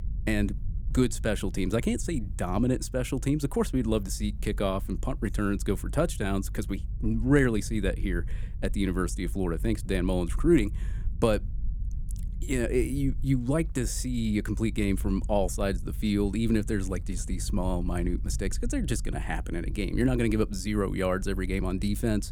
and good special teams. I can't say dominant special teams. Of course we'd love to see kickoff and punt returns go for touchdowns because we rarely see that here at the University of Florida thanks to Dan Mullins recruiting, but you know it, you you like to see a complete game from all sides of the field even if there's like these these small minute mistakes cuz they're just going to happen in a game. You're not going to give up zero yards every game on defense.